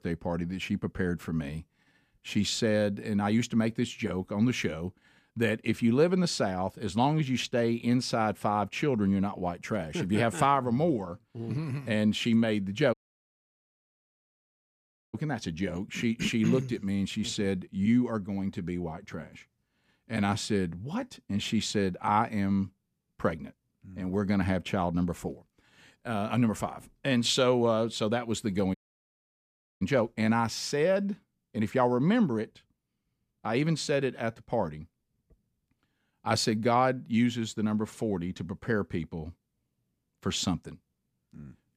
party that she prepared for me she said and I used to make this joke on the show that if you live in the south as long as you stay inside five children you're not white trash if you have five or more and she made the joke and that's a joke she she looked at me and she said you are going to be white trash and I said what and she said I am pregnant and we're going to have child number 4 a uh, number five, and so uh, so that was the going joke. And I said, and if y'all remember it, I even said it at the party. I said God uses the number forty to prepare people for something,